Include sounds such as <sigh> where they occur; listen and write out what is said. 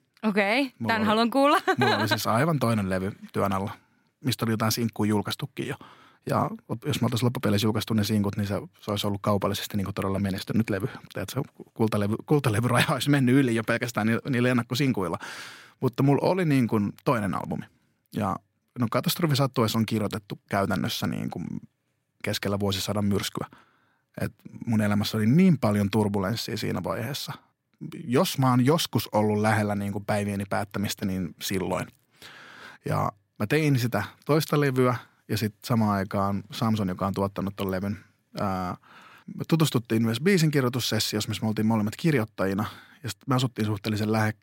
Okei, okay, tämän haluan kuulla. <laughs> mulla oli siis aivan toinen levy työn alla, mistä oli jotain sinkkuja julkaistukin jo. Ja jos mä olisin loppupeleissä julkaistu ne sinkut, niin se, se olisi ollut kaupallisesti niin todella menestynyt levy. Te, että se kultalevy, kultalevyraja olisi mennyt yli jo pelkästään niillä ennakkosinkuilla. Mutta mulla oli niin toinen albumi. Ja no Katastrofi on kirjoitettu käytännössä niin kuin keskellä vuosisadan myrskyä. Et mun elämässä oli niin paljon turbulenssia siinä vaiheessa. Jos mä oon joskus ollut lähellä niin päivieni päättämistä, niin silloin. Ja mä tein sitä toista levyä ja sit samaan aikaan Samson, joka on tuottanut ton levyn, tutustuttiin myös biisin kirjoitussessiossa, missä me oltiin molemmat kirjoittajina. Ja sitten me asuttiin suhteellisen